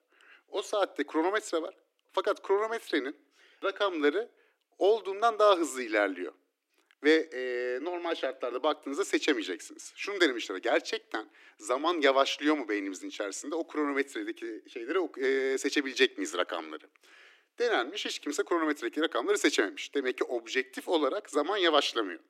O saatte kronometre var. Fakat kronometrenin rakamları olduğundan daha hızlı ilerliyor ve e, normal şartlarda baktığınızda seçemeyeceksiniz. Şunu denemişler, gerçekten zaman yavaşlıyor mu beynimizin içerisinde o kronometredeki şeyleri e, seçebilecek miyiz rakamları? Denenmiş, hiç kimse kronometredeki rakamları seçememiş. Demek ki objektif olarak zaman yavaşlamıyor.